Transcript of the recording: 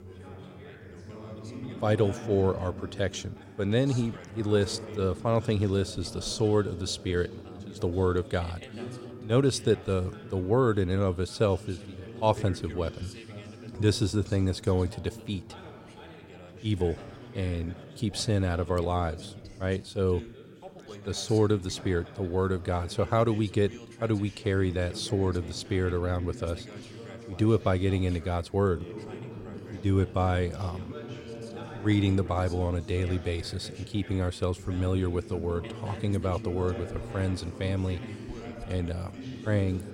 vital for our protection. But and then he he lists the final thing he lists is the sword of the spirit, which is the word of God notice that the, the word in and of itself is the offensive weapon this is the thing that's going to defeat evil and keep sin out of our lives right so the sword of the spirit the word of god so how do we get how do we carry that sword of the spirit around with us we do it by getting into god's word we do it by um, reading the bible on a daily basis and keeping ourselves familiar with the word talking about the word with our friends and family and uh, praying,